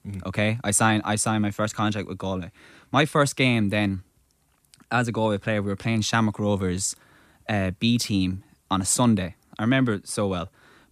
okay I signed I signed my first contract with Galway my first game then as a Galway player we were playing Shamrock Rovers uh, B team on a Sunday I remember it so well